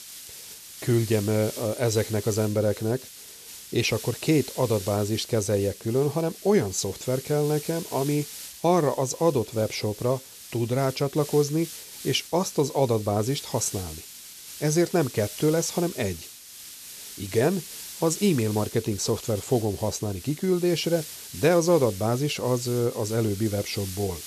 küldjem ezeknek az embereknek, és akkor két adatbázist kezeljek külön, hanem olyan szoftver kell nekem, ami arra az adott webshopra tud rácsatlakozni, és azt az adatbázist használni. Ezért nem kettő lesz, hanem egy. Igen, az e-mail marketing szoftvert fogom használni kiküldésre, de az adatbázis az, az előbbi webshopból